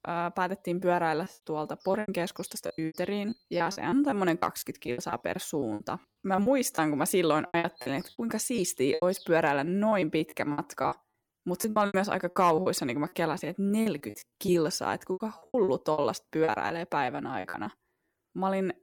päätettiin pyöräillä tuolta Porin keskustasta Yyteriin, ja se on tämmöinen 20 kilsaa per suunta. Mä muistan, kun mä silloin ajattelin, että kuinka siistiä olisi pyöräillä noin pitkä matka, mutta sitten mä olin myös aika kauhuissa, niin kuin mä kelasin, että 40 kilsaa, että kuka hullu tollasta pyöräilee päivän aikana. Mä olin